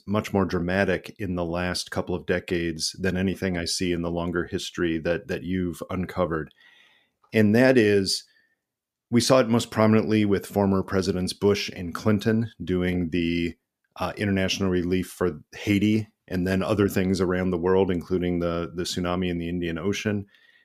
much more dramatic in the last couple of decades than anything I see in the longer history that that you've uncovered. And that is, we saw it most prominently with former presidents Bush and Clinton doing the uh, international relief for Haiti, and then other things around the world, including the the tsunami in the Indian Ocean.